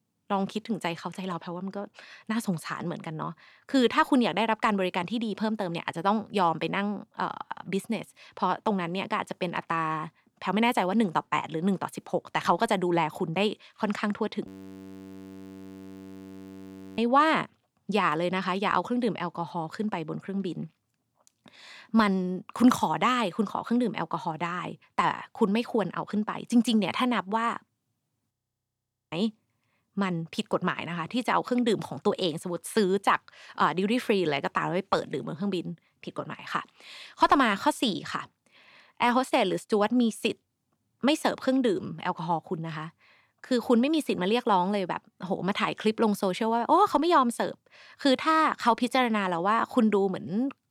ลองคิดถึงใจเขาใจเราแพลว่ามันก็น่าสงสารเหมือนกันเนาะคือถ้าคุณอยากได้รับการบริการที่ดีเพิ่มเติมเนี่ยอาจจะต้องยอมไปนั่ง business เพราะตรงนั้นเนี่ยก็อาจจะเป็นอัตราแพรวไม่แน่ใจว่าหนึ่งต่อแปดหรือหนึ่งต่อ1ิบหแต่เขาก็จะดูแลคุณได้ค่อนข้างทั่วถึงไหมว่าอย่าเลยนะคะอย่าเอาเครื่องดื่มแอลกอฮอล์ขึ้นไปบนเครื่องบินมันคุณขอได้คุณขอเครื่องดื่มแอลกอฮอล์ได้แต่คุณไม่ควรเอาขึ้นไปจริงๆเนี่ยถ้านับว่าไหมมันผิดกฎหมายนะคะที่จะเอาเครื่องดื่มของตัวเองสมมติซื้อจากดิวตี้ฟรีเลยก็ตามแล้วไปเปิดดื่มบนเครื่องบินผิดกฎหมายค่ะข้อต่อมาข้อสี่ค่ะแอร์โฮสเตสหรือสจวตมีสิทธิ์ไม่เสิร์ฟเครื่องดื่มแอลกอฮอล์คุณนะคะคือคุณไม่มีสิทธิ์มาเรียกร้องเลยแบบโหมาถ่ายคลิปลงโซเชียลว่าโอ้เขาไม่ยอมเสิร์ฟคือถ้าเขาพิจารณาแล้วว่าคุณดูเหมือน